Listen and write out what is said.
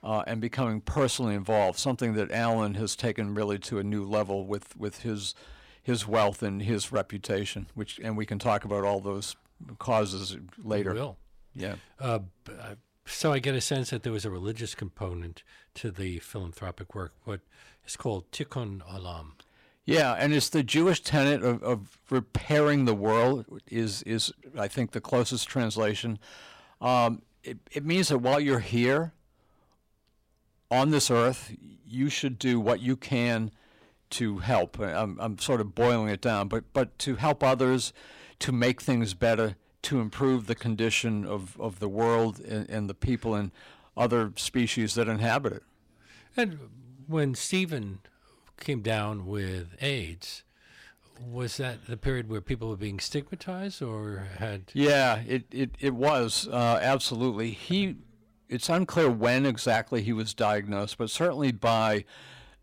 uh, and becoming personally involved, something that allen has taken really to a new level with, with his, his wealth and his reputation. which and we can talk about all those. Causes later, will. yeah. Uh, so I get a sense that there was a religious component to the philanthropic work. What is called tikkun olam, yeah, and it's the Jewish tenet of, of repairing the world. Is, is I think the closest translation. Um, it it means that while you're here on this earth, you should do what you can to help. I'm I'm sort of boiling it down, but but to help others. To make things better, to improve the condition of, of the world and, and the people and other species that inhabit it. And when Stephen came down with AIDS, was that the period where people were being stigmatized or had. Yeah, it, it, it was, uh, absolutely. He, it's unclear when exactly he was diagnosed, but certainly by, uh,